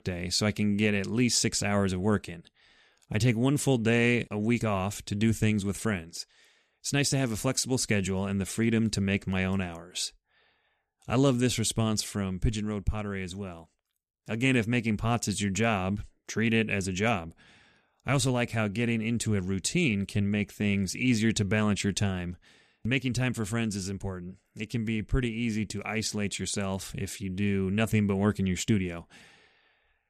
so I can get at least six hours of work in. I take one full day a week off to do things with friends. It's nice to have a flexible schedule and the freedom to make my own hours. I love this response from Pigeon Road Pottery as well. Again, if making pots is your job, treat it as a job. I also like how getting into a routine can make things easier to balance your time. Making time for friends is important. It can be pretty easy to isolate yourself if you do nothing but work in your studio.